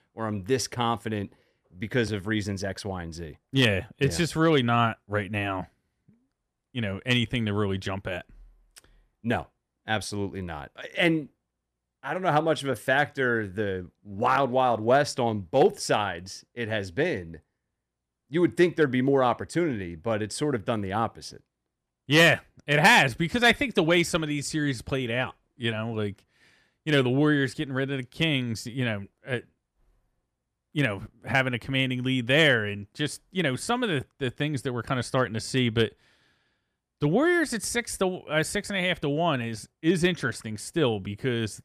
or I'm this confident because of reasons X, Y, and Z. Yeah. It's yeah. just really not right now, you know, anything to really jump at. No, absolutely not. And, I don't know how much of a factor the wild wild west on both sides it has been. You would think there'd be more opportunity, but it's sort of done the opposite. Yeah, it has because I think the way some of these series played out, you know, like you know, the warriors getting rid of the kings, you know, uh, you know, having a commanding lead there and just, you know, some of the, the things that we're kind of starting to see but the Warriors at six to uh, six and a half to one is is interesting still because